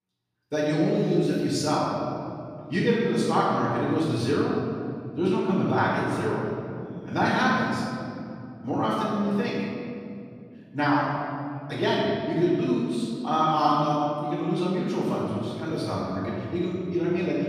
that you only lose if you sell you get into the stock market it goes to zero there's no coming back it's zero mm-hmm. and that happens more often than you think now again you could lose uh, on um, you're gonna lose on mutual funds which is kind of a stock market you can you know what i mean like